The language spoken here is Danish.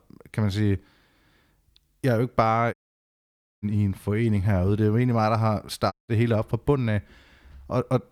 kan man sige, jeg er jo ikke bare formand i en forening herude, det er jo egentlig mig, der har startet det hele op fra bunden af, og, og